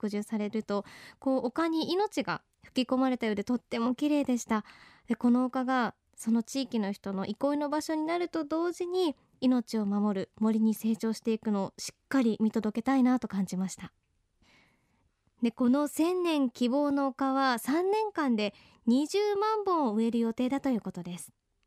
樹されるとこう丘に命が吹き込まれたようでこの丘がその地域の人の憩いの場所になると同時に命を守る森に成長していくのをしっかり見届けたいなと感じました。でこの千年希望の丘は3年間で20万本を植える予定だということです